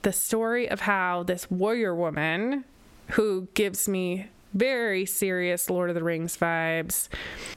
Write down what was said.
the story of how this warrior woman who gives me very serious Lord of the Rings vibes